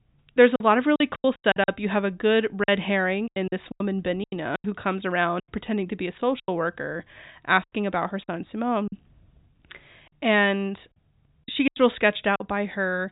there's a lot of really cool setup. You have a good red herring in this woman, Benina, who comes around pretending to be a social worker, asking about her son, Simone. And she gets real sketched out by her